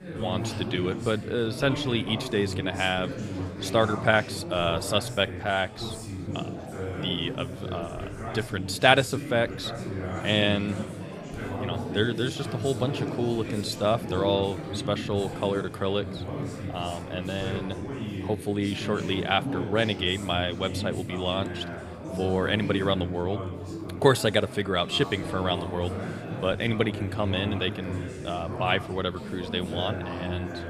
wants to do it. But essentially each day is going to have starter packs, uh, suspect packs, um, the uh, different status effects, and you know there's just a whole bunch of cool looking stuff. They're all special colored acrylics um, and then hopefully shortly after Renegade my website will be launched for anybody around the world. Of course I got to figure out shipping for around the world but anybody can come in and they can uh, buy for whatever cruise they want. And